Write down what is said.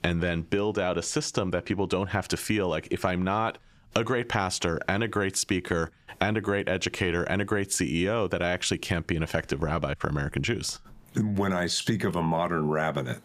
and then build out a system that people don't have to feel like if I'm not a great pastor and a great speaker and a great educator and a great CEO, that I actually can't be an effective rabbi for American Jews. When I speak of a modern rabbinate,